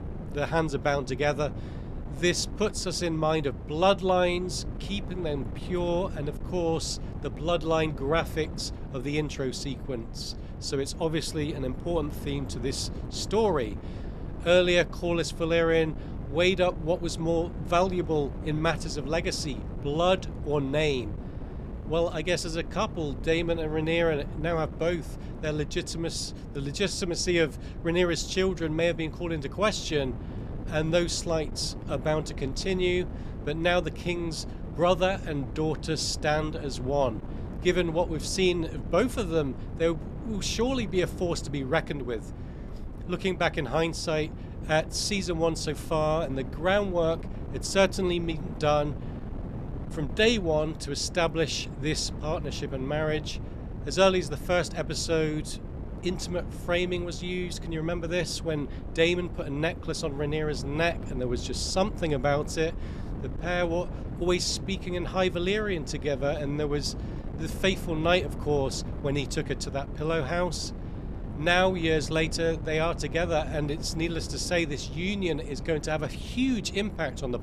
their hands are bound together. This puts us in mind of bloodlines, keeping them pure, and of course the bloodline graphics of the intro sequence. So it's obviously an important theme to this story. Earlier, Corlys Valerian weighed up what was more valuable in matters of legacy blood or name. Well, I guess as a couple, Damon and Rhaenyra now have both their legitimacy. The legitimacy of Rhaenyra's children may have been called into question, and those slights are bound to continue. But now the king's brother and daughter stand as one. Given what we've seen of both of them, there will surely be a force to be reckoned with. Looking back in hindsight at season one so far, and the groundwork had certainly been done. From day one to establish this partnership and marriage, as early as the first episode, intimate framing was used. Can you remember this? When Damon put a necklace on Rhaenyra's neck and there was just something about it. The pair were always speaking in high Valyrian together, and there was the Faithful Knight, of course, when he took her to that pillow house. Now, years later, they are together, and it's needless to say, this union is going to have a huge impact on the